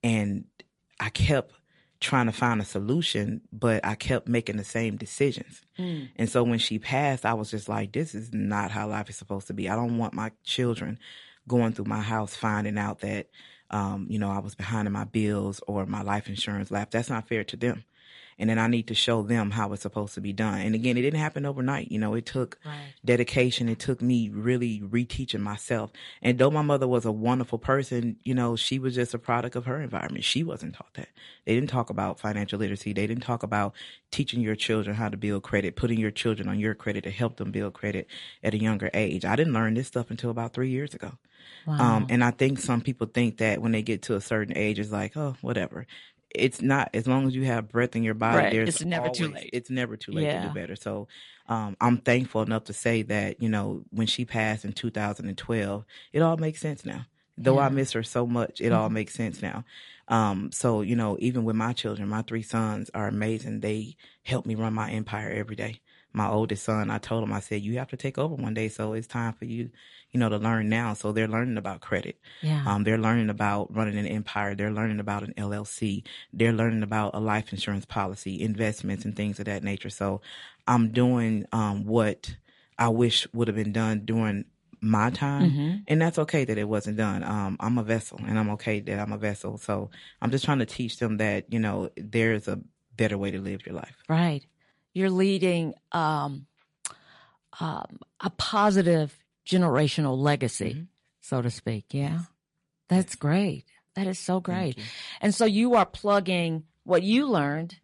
and I kept trying to find a solution, but I kept making the same decisions. Mm. And so when she passed, I was just like, "This is not how life is supposed to be. I don't want my children going through my house finding out that, um, you know, I was behind in my bills or my life insurance left. That's not fair to them." And then I need to show them how it's supposed to be done. And again, it didn't happen overnight. You know, it took right. dedication. It took me really reteaching myself. And though my mother was a wonderful person, you know, she was just a product of her environment. She wasn't taught that. They didn't talk about financial literacy. They didn't talk about teaching your children how to build credit, putting your children on your credit to help them build credit at a younger age. I didn't learn this stuff until about three years ago. Wow. Um, and I think some people think that when they get to a certain age, it's like, oh, whatever. It's not as long as you have breath in your body. Right. it's never always, too late. It's never too late yeah. to do better. So, um, I'm thankful enough to say that you know when she passed in 2012, it all makes sense now. Though yeah. I miss her so much, it mm-hmm. all makes sense now. Um, so, you know, even with my children, my three sons are amazing. They help me run my empire every day my oldest son i told him i said you have to take over one day so it's time for you you know to learn now so they're learning about credit yeah. um, they're learning about running an empire they're learning about an llc they're learning about a life insurance policy investments and things of that nature so i'm doing um, what i wish would have been done during my time mm-hmm. and that's okay that it wasn't done um, i'm a vessel and i'm okay that i'm a vessel so i'm just trying to teach them that you know there's a better way to live your life right you're leading um, uh, a positive generational legacy, mm-hmm. so to speak. Yeah. Yes. That's yes. great. That is so great. And so you are plugging what you learned